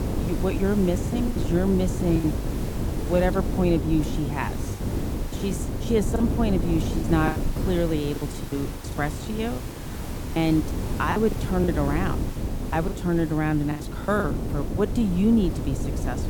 you, what you're missing is you're missing whatever point of view she has she's she has some point of view she's not clearly able to express to you and i would turn it around i would turn it around and ask her for what do you need to be